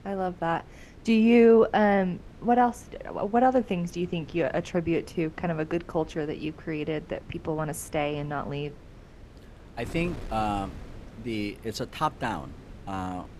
Way. I love that. Do you, um, what else, what other things do you think you attribute to kind of a good culture that you created that people want to stay and not leave? I think um, the it's a top-down